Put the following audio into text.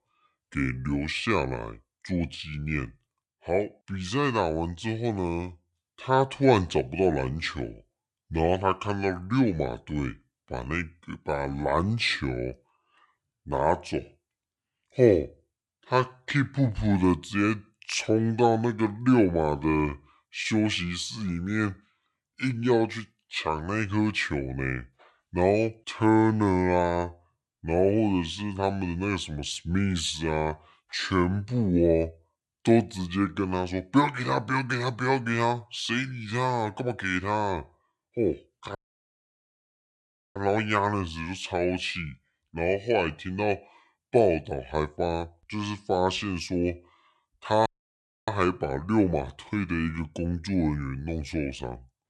给留下来做纪念。好，比赛打完之后呢，他突然找不到篮球，然后他看到六马队把那个把篮球拿走，哦，他气噗噗的直接冲到那个六马的休息室里面。硬要去抢那颗球呢？然后 Turner 啊，然后或者是他们的那个什么 Smith 啊，全部哦都直接跟他说不要给他，不要给他，不要给他，谁理他啊？干嘛给他、啊？哦，然到亚历克就超气。然后后来听到报道，还发就是发现说他还把六马推的一个工作人员弄受伤